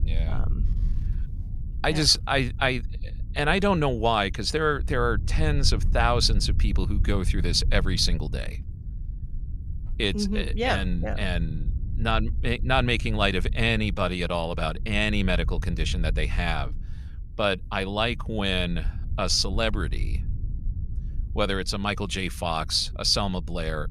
yeah um, i yeah. just i i and i don't know why because there are there are tens of thousands of people who go through this every single day it's, mm-hmm. yeah. and, yeah. and not, not making light of anybody at all about any medical condition that they have. But I like when a celebrity, whether it's a Michael J. Fox, a Selma Blair,